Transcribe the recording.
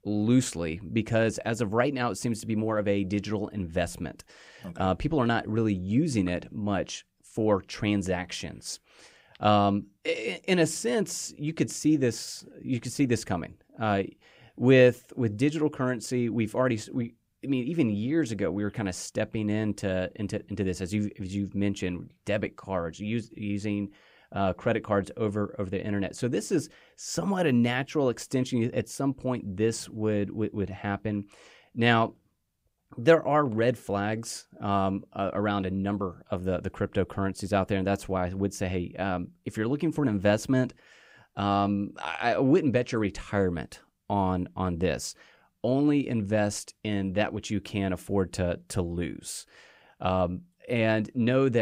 loosely because as of right now, it seems to be more of a digital investment. Okay. Uh, people are not really using it much for transactions. In a sense, you could see this. You could see this coming Uh, with with digital currency. We've already. We I mean, even years ago, we were kind of stepping into into into this, as you as you've mentioned, debit cards using uh, credit cards over over the internet. So this is somewhat a natural extension. At some point, this would, would would happen. Now. There are red flags um, uh, around a number of the the cryptocurrencies out there, and that's why I would say, hey, um, if you're looking for an investment, um, I wouldn't bet your retirement on on this. Only invest in that which you can afford to to lose. Um, and know